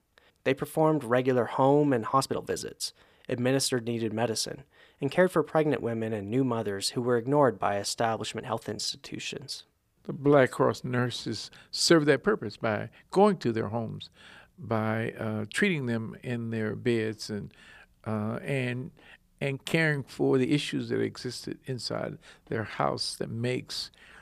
They performed regular home and hospital visits, administered needed medicine. And cared for pregnant women and new mothers who were ignored by establishment health institutions. The Black Cross nurses served that purpose by going to their homes, by uh, treating them in their beds, and, uh, and, and caring for the issues that existed inside their house that makes